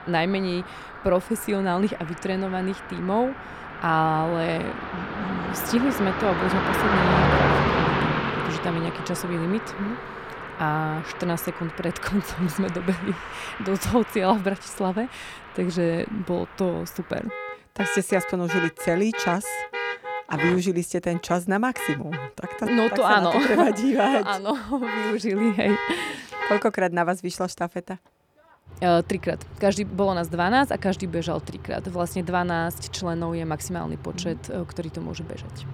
najmenej profesionálnych a vytrenovaných tímov, ale stihli sme to a boli sme posledný kvalifikovaný tím, pretože tam je nejaký časový limit mm-hmm. a 14 sekúnd pred koncom sme dobeli do toho cieľa v Bratislave, takže bolo to super. Tak ste si aspoň užili celý čas a využili ste ten čas na maximum. tak to, No to tak sa áno. Na to treba dívať. To áno, využili hej. Koľkokrát na vás vyšla štafeta? E, trikrát. Každý, bolo nás 12 a každý bežal trikrát. Vlastne 12 členov je maximálny počet, mm-hmm. ktorý to môže bežať.